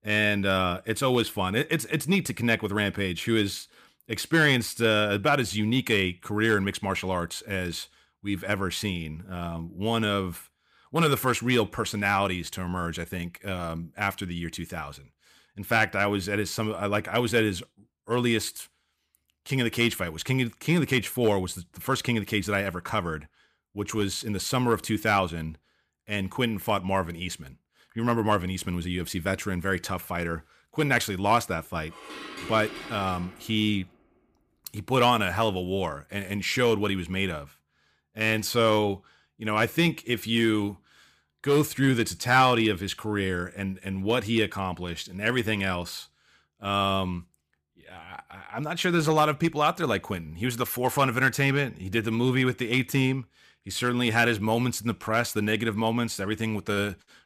and uh, it's always fun it, it's it's neat to connect with rampage who has experienced uh, about as unique a career in mixed martial arts as we've ever seen um, one of one of the first real personalities to emerge, I think, um, after the year two thousand. In fact, I was at his some I, like I was at his earliest King of the Cage fight. Was King of, King of the Cage four was the first King of the Cage that I ever covered, which was in the summer of two thousand, and Quinton fought Marvin Eastman. You remember Marvin Eastman was a UFC veteran, very tough fighter. Quinton actually lost that fight, but um, he he put on a hell of a war and, and showed what he was made of. And so you know, I think if you Go through the totality of his career and and what he accomplished and everything else. Um, I, I'm not sure there's a lot of people out there like Quentin. He was at the forefront of entertainment. He did the movie with the A Team. He certainly had his moments in the press, the negative moments, everything with the